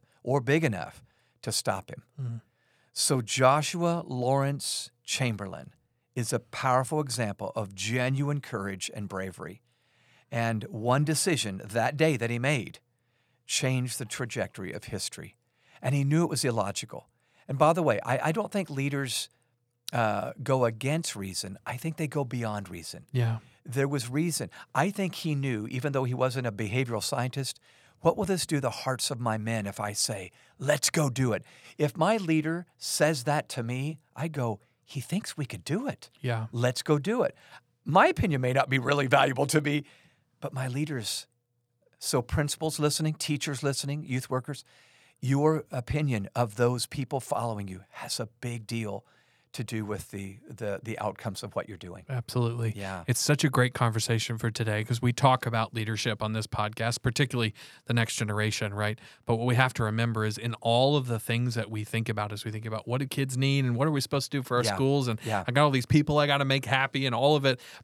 or big enough to stop him. Mm. So Joshua Lawrence Chamberlain is a powerful example of genuine courage and bravery and one decision that day that he made changed the trajectory of history and he knew it was illogical and by the way i, I don't think leaders uh, go against reason i think they go beyond reason. Yeah. there was reason i think he knew even though he wasn't a behavioral scientist what will this do the hearts of my men if i say let's go do it if my leader says that to me i go. He thinks we could do it. Yeah. Let's go do it. My opinion may not be really valuable to me, but my leaders, so principals listening, teachers listening, youth workers, your opinion of those people following you has a big deal. To do with the the the outcomes of what you're doing, absolutely. Yeah, it's such a great conversation for today because we talk about leadership on this podcast, particularly the next generation, right? But what we have to remember is in all of the things that we think about, as we think about what do kids need and what are we supposed to do for our schools, and I got all these people I got to make happy and all of it.